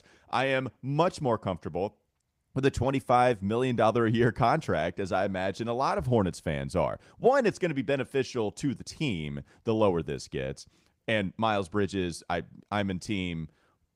i am much more comfortable with a 25 million dollar a year contract as i imagine a lot of hornets fans are one it's going to be beneficial to the team the lower this gets and Miles Bridges I I'm in team